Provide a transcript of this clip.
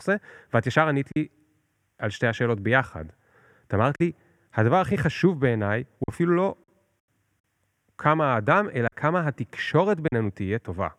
זה? ואת ישר ענית לי על שתי השאלות ביחד. את אמרת לי, הדבר הכי חשוב בעיניי הוא אפילו לא כמה האדם, אלא כמה התקשורת בינינו תהיה טובה.